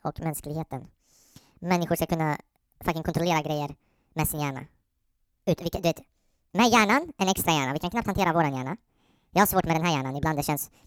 och mänskligheten. Människor ska kunna fucking kontrollera grejer med sin hjärna. Ut, vi, du vet, Med hjärnan, en extra hjärna. Vi kan knappt hantera våra hjärna. Jag har svårt med den här hjärnan, ibland det känns